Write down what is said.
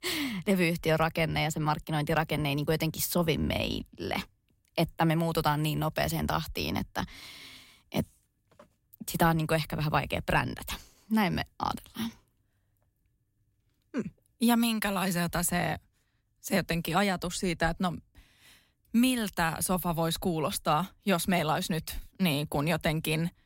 levyyhtiö rakenne ja se markkinointirakenne ei niin jotenkin sovi meille, että me muututaan niin nopeaan tahtiin, että... Sitä on niin kuin ehkä vähän vaikea brändätä. Näin me ajatellaan. Ja minkälaiselta se, se jotenkin ajatus siitä, että no miltä sofa voisi kuulostaa, jos meillä olisi nyt niin kuin jotenkin,